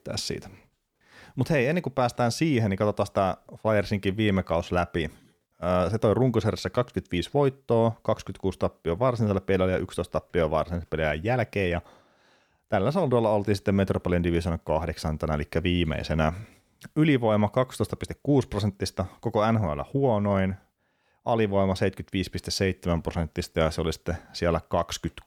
siitä. Mutta hei, ennen kuin päästään siihen, niin katsotaan tämä Flyersinkin viime kausi läpi. Se toi runkosarassa 25 voittoa, 26 tappioa varsinaisella pelillä ja 11 tappioa varsinaisella pelillä jälkeen. Ja tällä saldolla oltiin sitten Metropolitan Division 8, eli viimeisenä. Ylivoima 12,6 prosentista, koko NHL huonoin, alivoima 75,7 prosenttista ja se oli sitten siellä